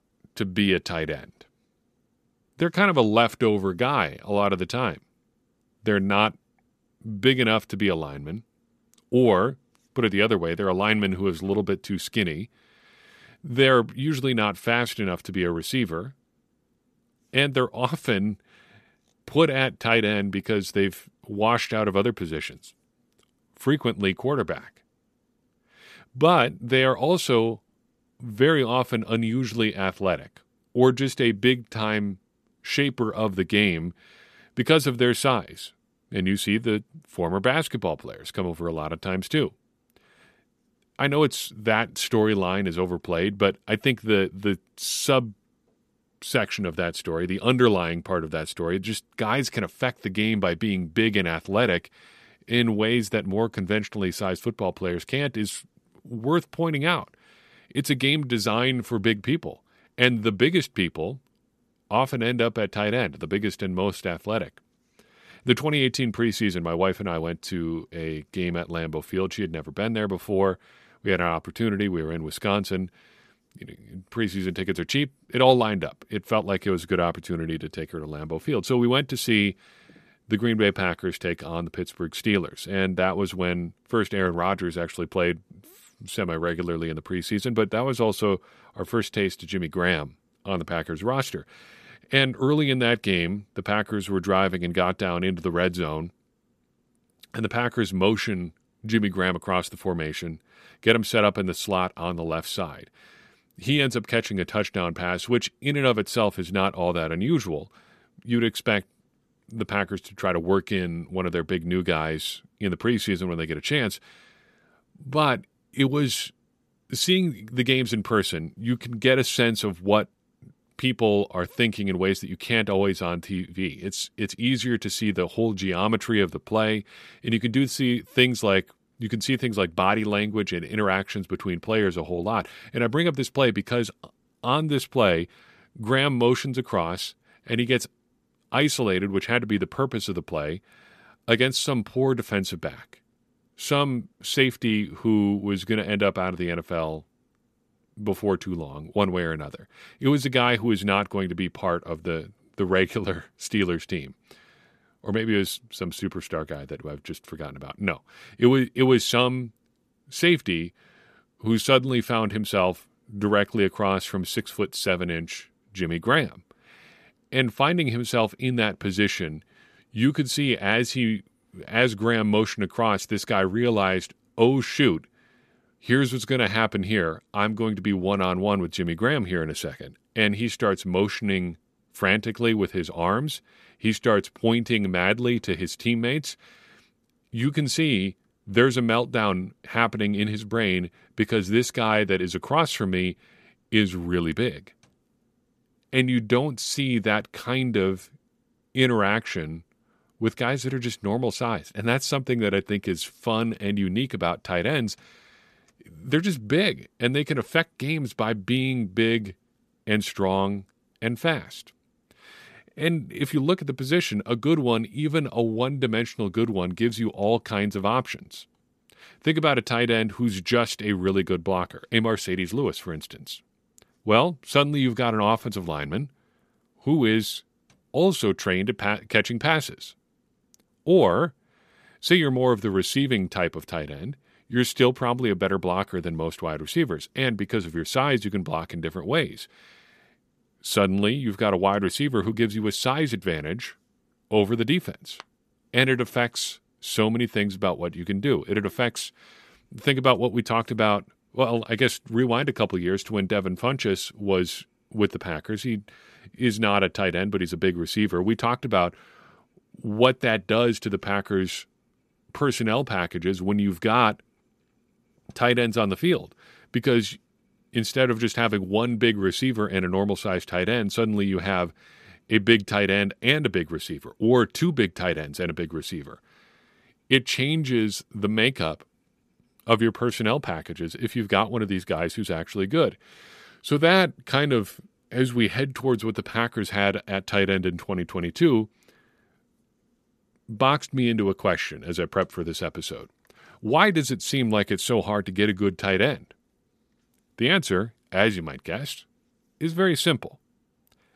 to be a tight end. They're kind of a leftover guy a lot of the time. They're not big enough to be a lineman, or put it the other way, they're a lineman who is a little bit too skinny. They're usually not fast enough to be a receiver, and they're often put at tight end because they've washed out of other positions, frequently quarterback. But they are also very often unusually athletic or just a big time shaper of the game because of their size. And you see the former basketball players come over a lot of times too. I know it's that storyline is overplayed, but I think the the subsection of that story, the underlying part of that story, just guys can affect the game by being big and athletic in ways that more conventionally sized football players can't is worth pointing out. It's a game designed for big people. And the biggest people Often end up at tight end, the biggest and most athletic. The 2018 preseason, my wife and I went to a game at Lambeau Field. She had never been there before. We had an opportunity. We were in Wisconsin. You know, preseason tickets are cheap. It all lined up. It felt like it was a good opportunity to take her to Lambeau Field. So we went to see the Green Bay Packers take on the Pittsburgh Steelers. And that was when first Aaron Rodgers actually played f- semi regularly in the preseason. But that was also our first taste to Jimmy Graham on the Packers roster. And early in that game, the Packers were driving and got down into the red zone. And the Packers motion Jimmy Graham across the formation, get him set up in the slot on the left side. He ends up catching a touchdown pass, which in and of itself is not all that unusual. You'd expect the Packers to try to work in one of their big new guys in the preseason when they get a chance. But it was seeing the games in person, you can get a sense of what. People are thinking in ways that you can't always on TV. It's it's easier to see the whole geometry of the play. And you can do see things like you can see things like body language and interactions between players a whole lot. And I bring up this play because on this play, Graham motions across and he gets isolated, which had to be the purpose of the play, against some poor defensive back, some safety who was gonna end up out of the NFL before too long, one way or another. It was a guy who is not going to be part of the, the regular Steelers team. Or maybe it was some superstar guy that I've just forgotten about. No. It was it was some safety who suddenly found himself directly across from six foot seven inch Jimmy Graham. And finding himself in that position, you could see as he as Graham motioned across, this guy realized, oh shoot Here's what's going to happen here. I'm going to be one on one with Jimmy Graham here in a second. And he starts motioning frantically with his arms. He starts pointing madly to his teammates. You can see there's a meltdown happening in his brain because this guy that is across from me is really big. And you don't see that kind of interaction with guys that are just normal size. And that's something that I think is fun and unique about tight ends. They're just big and they can affect games by being big and strong and fast. And if you look at the position, a good one, even a one dimensional good one, gives you all kinds of options. Think about a tight end who's just a really good blocker, a Mercedes Lewis, for instance. Well, suddenly you've got an offensive lineman who is also trained at pa- catching passes. Or say you're more of the receiving type of tight end. You're still probably a better blocker than most wide receivers, and because of your size, you can block in different ways. Suddenly, you've got a wide receiver who gives you a size advantage over the defense, and it affects so many things about what you can do. It affects. Think about what we talked about. Well, I guess rewind a couple of years to when Devin Funches was with the Packers. He is not a tight end, but he's a big receiver. We talked about what that does to the Packers' personnel packages when you've got. Tight ends on the field because instead of just having one big receiver and a normal sized tight end, suddenly you have a big tight end and a big receiver, or two big tight ends and a big receiver. It changes the makeup of your personnel packages if you've got one of these guys who's actually good. So, that kind of as we head towards what the Packers had at tight end in 2022, boxed me into a question as I prep for this episode. Why does it seem like it's so hard to get a good tight end? The answer, as you might guess, is very simple.